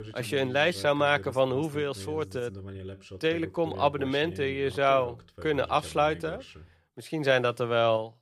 als je een lijst zou maken van hoeveel soorten telecom-abonnementen je zou kunnen afsluiten, misschien zijn dat er wel